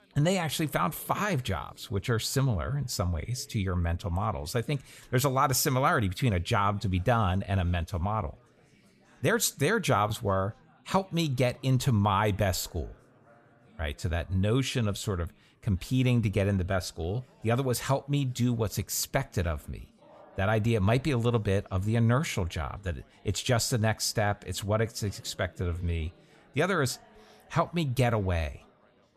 And they actually found five jobs, which are similar in some ways to your mental models. I think there's a lot of similarity between a job to be done and a mental model. Their, their jobs were help me get into my best school. Right. So that notion of sort of competing to get in the best school. The other was help me do what's expected of me. That idea might be a little bit of the inertial job, that it's just the next step. It's what it's expected of me. The other is help me get away.